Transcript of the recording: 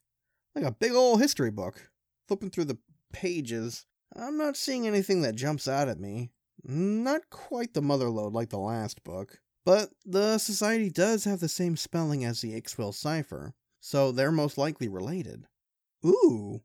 like a big old history book. Flipping through the pages, I'm not seeing anything that jumps out at me. Not quite the motherlode like the last book. But the society does have the same spelling as the Ixwell Cipher, so they're most likely related. Ooh,